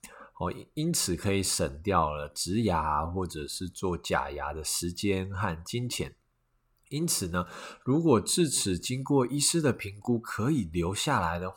哦，因此可以省掉了植牙或者是做假牙的时间和金钱。因此呢，如果智齿经过医师的评估可以留下来的